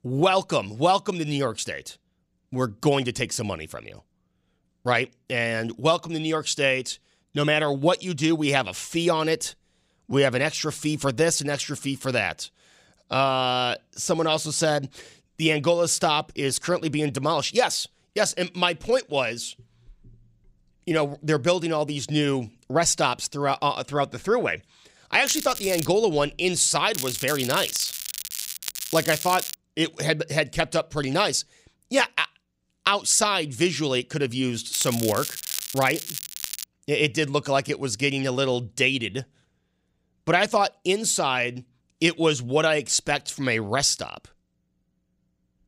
welcome. Welcome to New York State. We're going to take some money from you, right? And welcome to New York State. No matter what you do, we have a fee on it. We have an extra fee for this, an extra fee for that. Uh, someone also said the Angola stop is currently being demolished. Yes, yes. And my point was, you know, they're building all these new rest stops throughout uh, throughout the throughway. I actually thought the Angola one inside was very nice. Like I thought it had had kept up pretty nice. Yeah, outside visually, it could have used some work. Right, it, it did look like it was getting a little dated. But I thought inside it was what I expect from a rest stop.